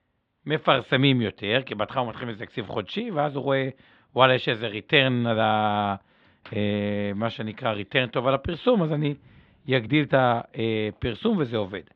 מפרסמים יותר, כי בהתחלה הוא מתחיל עם איזה תקציב חודשי, ואז הוא רואה, וואלה, יש איזה ריטרן על ה... אה, מה שנקרא, return טוב על הפרסום, אז אני אגדיל את הפרסום וזה עובד.